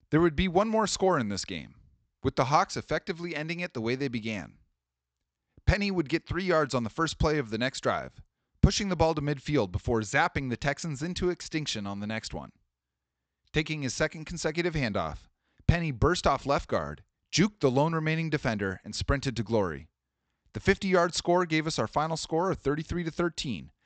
There would be one more score in this game, with the Hawks effectively ending it the way they began. Penny would get three yards on the first play of the next drive, pushing the ball to midfield before zapping the Texans into extinction on the next one. Taking his second consecutive handoff, Penny burst off left guard, juked the lone remaining defender, and sprinted to glory. The 50 yard score gave us our final score of 33 13,